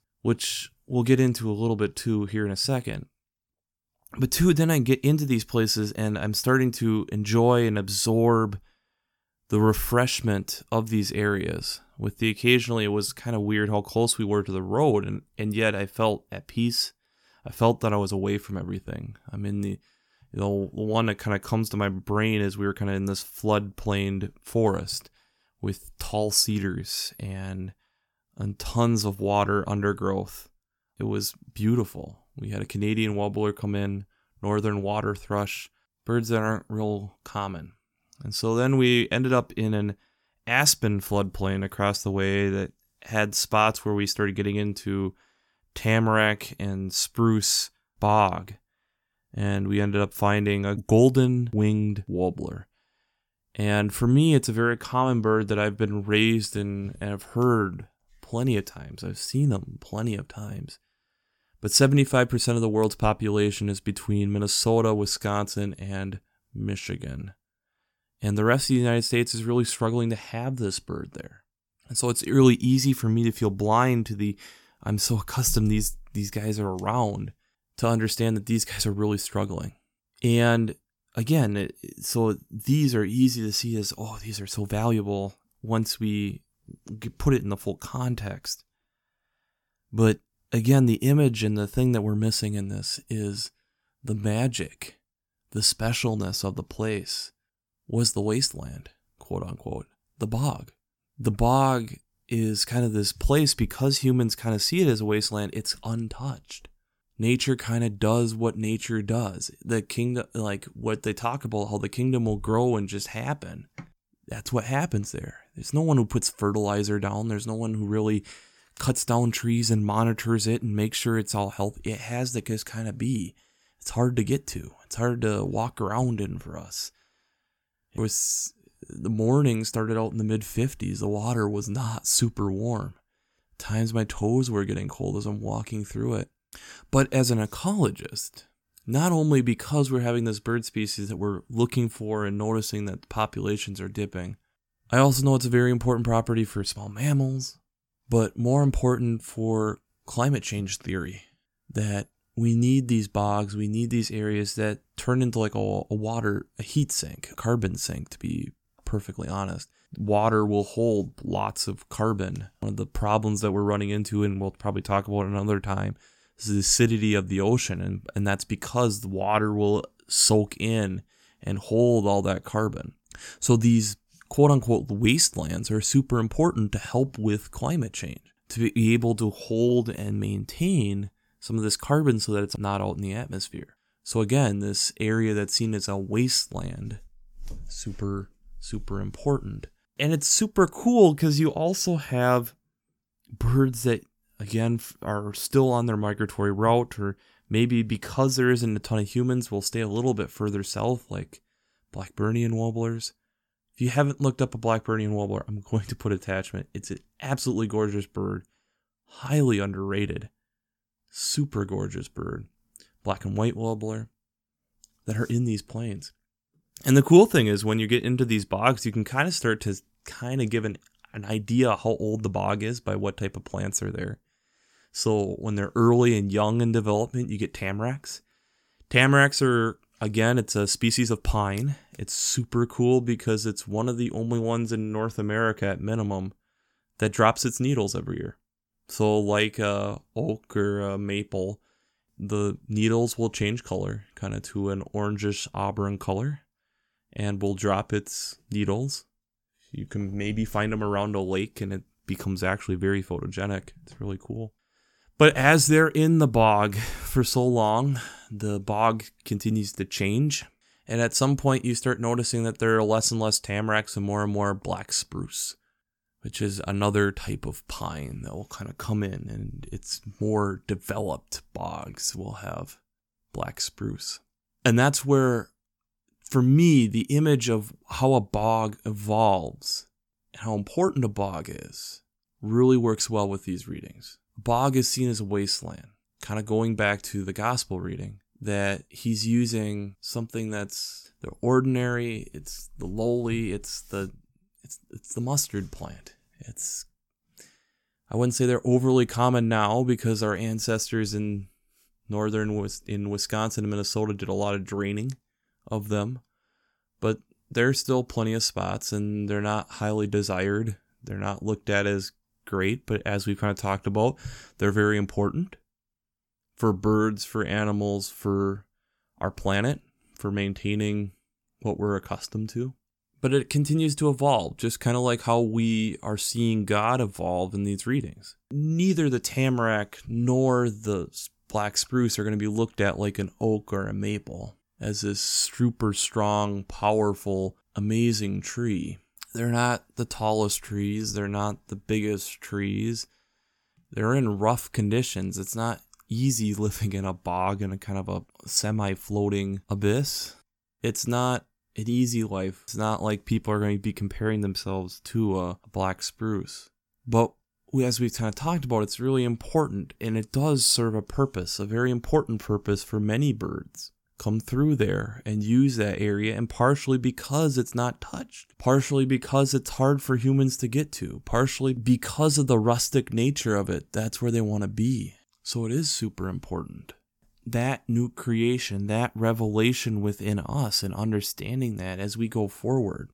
Which we'll get into a little bit too here in a second. But too, then I get into these places and I'm starting to enjoy and absorb the refreshment of these areas with the occasionally it was kind of weird how close we were to the road and, and yet I felt at peace. I felt that I was away from everything. I'm in the you know the one that kind of comes to my brain as we were kinda of in this flood plained forest with tall cedars and and tons of water undergrowth. It was beautiful. We had a Canadian wobbler come in, northern water thrush, birds that aren't real common. And so then we ended up in an aspen floodplain across the way that had spots where we started getting into tamarack and spruce bog and we ended up finding a golden-winged warbler. And for me it's a very common bird that I've been raised in and I've heard plenty of times. I've seen them plenty of times. But 75% of the world's population is between Minnesota, Wisconsin and Michigan and the rest of the united states is really struggling to have this bird there. and so it's really easy for me to feel blind to the i'm so accustomed these these guys are around to understand that these guys are really struggling. and again, it, so these are easy to see as oh these are so valuable once we put it in the full context. but again, the image and the thing that we're missing in this is the magic, the specialness of the place. Was the wasteland, quote unquote, the bog. The bog is kind of this place because humans kind of see it as a wasteland, it's untouched. Nature kind of does what nature does. The kingdom, like what they talk about, how the kingdom will grow and just happen, that's what happens there. There's no one who puts fertilizer down, there's no one who really cuts down trees and monitors it and makes sure it's all healthy. It has to just kind of be. It's hard to get to, it's hard to walk around in for us. It was the morning started out in the mid-50s the water was not super warm At times my toes were getting cold as i'm walking through it but as an ecologist not only because we're having this bird species that we're looking for and noticing that populations are dipping i also know it's a very important property for small mammals but more important for climate change theory that we need these bogs. We need these areas that turn into like a, a water, a heat sink, a carbon sink, to be perfectly honest. Water will hold lots of carbon. One of the problems that we're running into, and we'll probably talk about another time, is the acidity of the ocean. And, and that's because the water will soak in and hold all that carbon. So these quote unquote wastelands are super important to help with climate change, to be able to hold and maintain some of this carbon so that it's not out in the atmosphere. So again, this area that's seen as a wasteland, super, super important. And it's super cool because you also have birds that, again, are still on their migratory route or maybe because there isn't a ton of humans will stay a little bit further south, like Blackburnian wobblers. If you haven't looked up a Blackburnian wobbler, I'm going to put attachment. It's an absolutely gorgeous bird, highly underrated. Super gorgeous bird, black and white wobbler that are in these plains. And the cool thing is, when you get into these bogs, you can kind of start to kind of give an, an idea how old the bog is by what type of plants are there. So, when they're early and young in development, you get tamaracks. Tamaracks are, again, it's a species of pine. It's super cool because it's one of the only ones in North America at minimum that drops its needles every year. So like a oak or a maple, the needles will change color kind of to an orangish auburn color and will drop its needles. You can maybe find them around a lake and it becomes actually very photogenic. It's really cool. But as they're in the bog for so long, the bog continues to change. and at some point you start noticing that there are less and less tamaracks and more and more black spruce. Which is another type of pine that will kind of come in and it's more developed bogs so will have black spruce. And that's where, for me, the image of how a bog evolves and how important a bog is really works well with these readings. Bog is seen as a wasteland, kind of going back to the gospel reading that he's using something that's the ordinary, it's the lowly, it's the, it's, it's the mustard plant it's i wouldn't say they're overly common now because our ancestors in northern in wisconsin and minnesota did a lot of draining of them but there's still plenty of spots and they're not highly desired they're not looked at as great but as we've kind of talked about they're very important for birds for animals for our planet for maintaining what we're accustomed to but it continues to evolve, just kind of like how we are seeing God evolve in these readings. Neither the tamarack nor the black spruce are going to be looked at like an oak or a maple as this super strong, powerful, amazing tree. They're not the tallest trees. They're not the biggest trees. They're in rough conditions. It's not easy living in a bog in a kind of a semi floating abyss. It's not. An easy life. It's not like people are going to be comparing themselves to a black spruce. But as we've kind of talked about, it's really important and it does serve a purpose, a very important purpose for many birds. Come through there and use that area, and partially because it's not touched, partially because it's hard for humans to get to, partially because of the rustic nature of it. That's where they want to be. So it is super important. That new creation, that revelation within us, and understanding that as we go forward